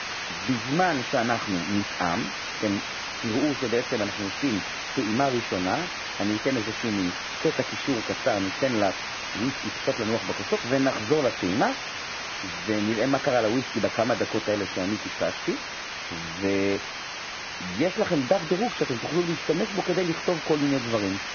בזמן שאנחנו נטעם, אתם תראו שבעצם אנחנו עושים טעימה ראשונה, אני אתן איזשהו מין קטע קישור קצר, ניתן לוויסקי קצת לנוח בכוסות, ונחזור לטעימה. ונראה מה קרה לוויסקי בכמה דקות האלה שאני קשקשתי ויש לכם דף דירוג שאתם תוכלו להשתמש בו כדי לכתוב כל מיני דברים